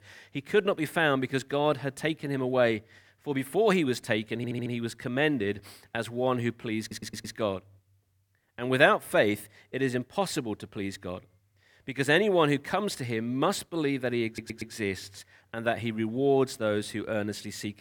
He could not be found because God had taken him away. For before he was taken, he was commended as one who pleased God. And without faith, it is impossible to please God. Because anyone who comes to him must believe that he exists and that he rewards those who earnestly seek